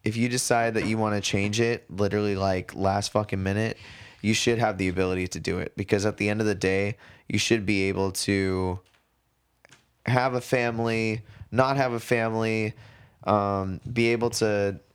if you decide that you want to change it literally like last fucking minute you should have the ability to do it because at the end of the day you should be able to have a family not have a family um, be able to